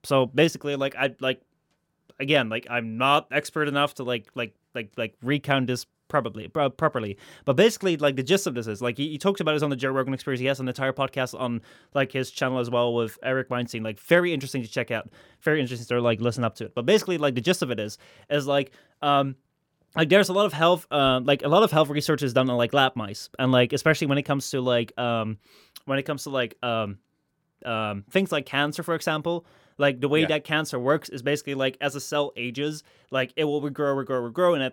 So basically, like I like again, like I'm not expert enough to like like like like recount this. Probably, Properly. but basically, like the gist of this is like he, he talked about it on the Joe Rogan experience, yes, on the entire podcast on like his channel as well with Eric Weinstein. Like, very interesting to check out, very interesting to like listen up to it. But basically, like, the gist of it is, is like, um, like there's a lot of health, uh, like a lot of health research is done on like lab mice, and like, especially when it comes to like, um, when it comes to like, um, um, things like cancer, for example. Like the way yeah. that cancer works is basically like as a cell ages, like it will regrow, regrow, regrow, and